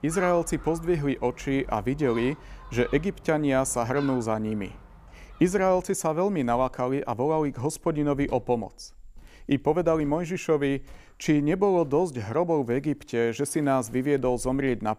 Izraelci pozdvihli oči a videli, že Egyptiania sa hrnú za nimi. Izraelci sa veľmi nalakali a volali k Hospodinovi o pomoc. I povedali Mojžišovi, či nebolo dosť hrobov v Egypte, že si nás vyviedol zomrieť na